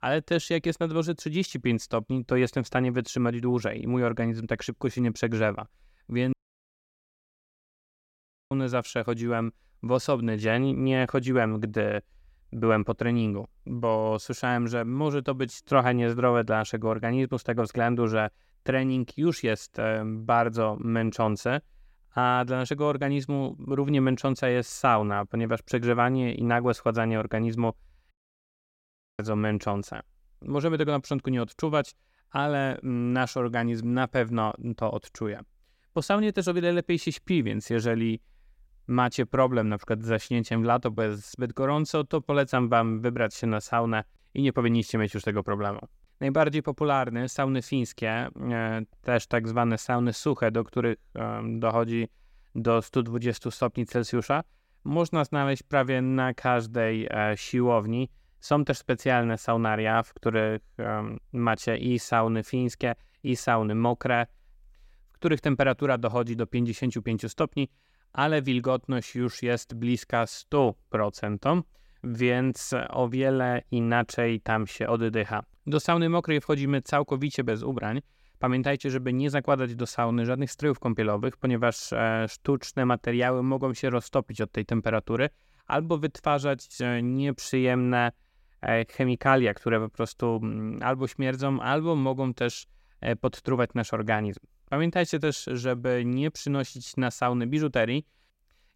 ale też jak jest na dworze 35 stopni, to jestem w stanie wytrzymać dłużej i mój organizm tak szybko się nie przegrzewa. Więc saunę zawsze chodziłem w osobny dzień, nie chodziłem, gdy byłem po treningu, bo słyszałem, że może to być trochę niezdrowe dla naszego organizmu, z tego względu, że trening już jest bardzo męczący, a dla naszego organizmu równie męcząca jest sauna, ponieważ przegrzewanie i nagłe schładzanie organizmu bardzo męczące. Możemy tego na początku nie odczuwać, ale nasz organizm na pewno to odczuje. Po saunie też o wiele lepiej się śpi, więc jeżeli macie problem, na przykład z zaśnięciem w lato, bo jest zbyt gorąco, to polecam wam wybrać się na saunę i nie powinniście mieć już tego problemu. Najbardziej popularne sauny fińskie, też tak zwane sauny suche, do których dochodzi do 120 stopni Celsjusza. Można znaleźć prawie na każdej siłowni. Są też specjalne saunaria, w których macie i sauny fińskie, i sauny mokre, w których temperatura dochodzi do 55 stopni, ale wilgotność już jest bliska 100%, więc o wiele inaczej tam się oddycha. Do sauny mokrej wchodzimy całkowicie bez ubrań. Pamiętajcie, żeby nie zakładać do sauny żadnych strojów kąpielowych, ponieważ sztuczne materiały mogą się roztopić od tej temperatury albo wytwarzać nieprzyjemne chemikalia, które po prostu albo śmierdzą, albo mogą też podtruwać nasz organizm. Pamiętajcie też, żeby nie przynosić na sauny biżuterii,